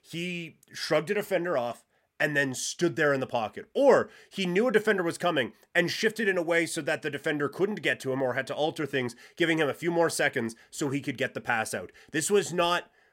he shrugged a defender off and then stood there in the pocket. Or he knew a defender was coming and shifted in a way so that the defender couldn't get to him or had to alter things, giving him a few more seconds so he could get the pass out. This was not.